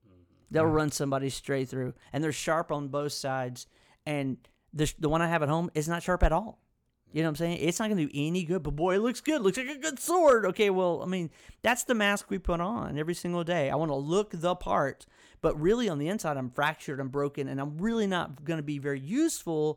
They'll yeah. run somebody straight through, and they're sharp on both sides. And the the one I have at home is not sharp at all. You know what I'm saying? It's not going to do any good. But boy, it looks good. It looks like a good sword. Okay. Well, I mean, that's the mask we put on every single day. I want to look the part, but really, on the inside, I'm fractured. I'm broken, and I'm really not going to be very useful.